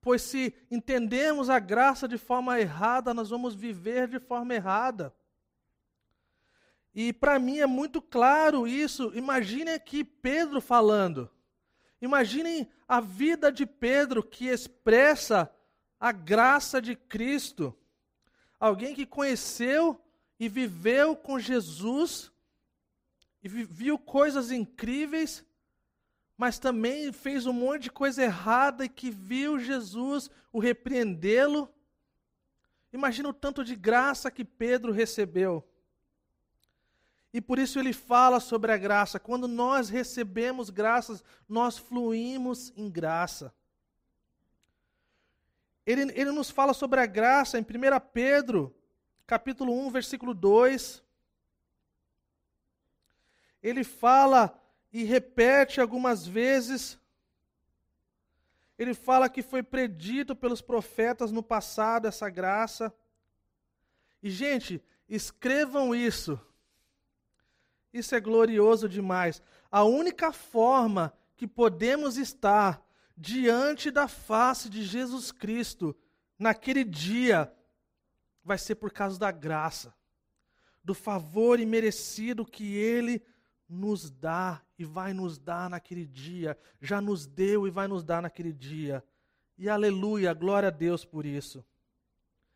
pois se entendermos a graça de forma errada, nós vamos viver de forma errada. E para mim é muito claro isso. Imaginem que Pedro falando. Imaginem a vida de Pedro que expressa a graça de Cristo. Alguém que conheceu e viveu com Jesus e viu coisas incríveis, mas também fez um monte de coisa errada e que viu Jesus o repreendê-lo. Imagina o tanto de graça que Pedro recebeu. E por isso ele fala sobre a graça. Quando nós recebemos graças, nós fluímos em graça. Ele, ele nos fala sobre a graça em 1 Pedro, capítulo 1, versículo 2, Ele fala e repete algumas vezes, ele fala que foi predito pelos profetas no passado essa graça. E, gente, escrevam isso. Isso é glorioso demais. A única forma que podemos estar diante da face de Jesus Cristo naquele dia vai ser por causa da graça, do favor imerecido que Ele nos dá e vai nos dar naquele dia. Já nos deu e vai nos dar naquele dia. E aleluia, glória a Deus por isso.